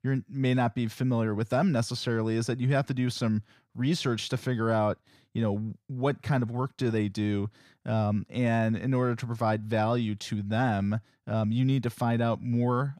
you may not be familiar with them necessarily. Is that you have to do some research to figure out, you know, what kind of work do they do? Um, and in order to provide value to them, um, you need to find out more